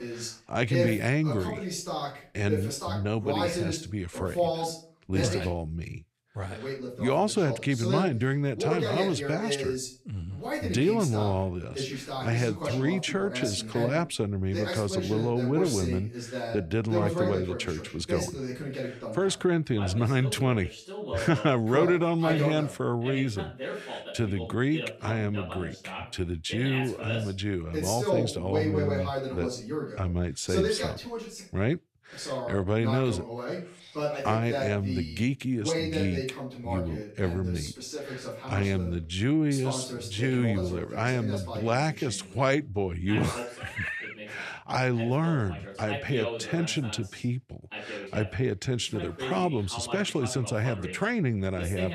i can be angry and nobody has to be afraid least right. of all me right you also have to keep in mind during that time i was a pastor mm-hmm. dealing with all this i had three churches collapse under me because of little old widow women that didn't like the way the church was going 1 corinthians 9.20 i wrote it on my hand for a reason to the greek i am a greek to the jew i am a jew i'm all things to all men that i might save some right everybody knows it i am the geekiest geek you will ever meet. I am the Jewiest Jew you will ever. I am the blackest white boy you will. I learn. I pay attention to people. I pay attention to their problems, especially since I have the training that I have.